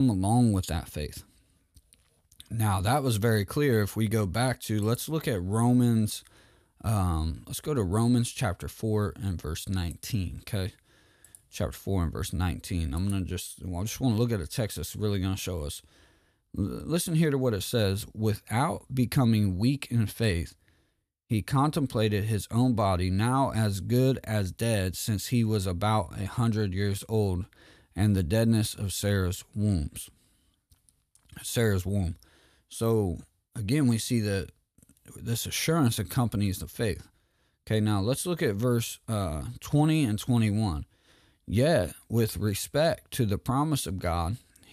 along with that faith. Now that was very clear. If we go back to, let's look at Romans, um let's go to Romans chapter 4 and verse 19. Okay. Chapter 4 and verse 19. I'm going to just, I just want to look at a text that's really going to show us. Listen here to what it says Without becoming weak in faith, he contemplated his own body, now as good as dead, since he was about a hundred years old, and the deadness of Sarah's wombs. Sarah's womb. So again, we see that this assurance accompanies the faith. Okay, now let's look at verse uh, 20 and 21. Yet, yeah, with respect to the promise of God,